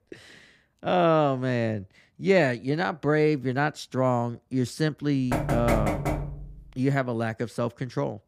oh man yeah you're not brave you're not strong you're simply um, you have a lack of self-control